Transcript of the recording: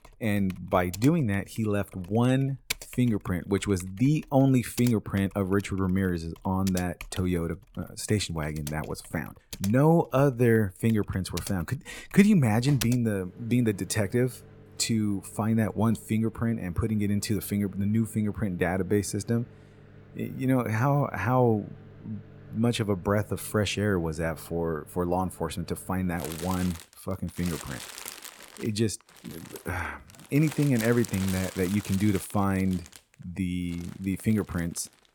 and by doing that, he left one fingerprint, which was the only fingerprint of Richard Ramirez on that Toyota uh, station wagon that was found. No other fingerprints were found. Could, could you imagine being the being the detective to find that one fingerprint and putting it into the finger, the new fingerprint database system? You know how how much of a breath of fresh air was that for for law enforcement to find that one fucking fingerprint? It just anything and everything that, that you can do to find the the fingerprints